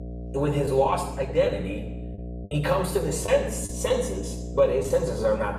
with his lost identity, he comes to his sense, senses. But his senses are not